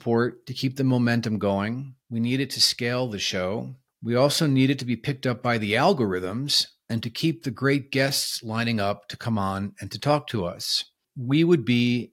to keep the momentum going. We need it to scale the show. We also need it to be picked up by the algorithms and to keep the great guests lining up to come on and to talk to us. We would be